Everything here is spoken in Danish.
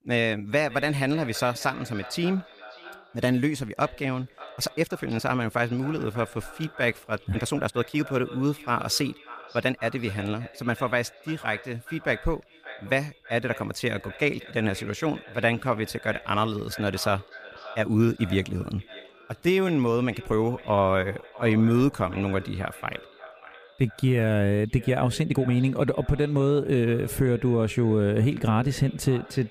Hvad, hvordan handler vi så sammen som et team? Hvordan løser vi opgaven? Og så efterfølgende så har man jo faktisk mulighed for at få feedback fra ja. en person, der har stået og kigget på det udefra og set, hvordan er det, vi handler. Så man får faktisk direkte feedback på, hvad er det, der kommer til at gå galt i den her situation? Hvordan kommer vi til at gøre det anderledes, når det så er ude i virkeligheden? Og det er jo en måde, man kan prøve at, at imødekomme nogle af de her fejl. Det giver, det giver afsindig god mening, og, og på den måde øh, fører du os jo helt gratis hen til, til,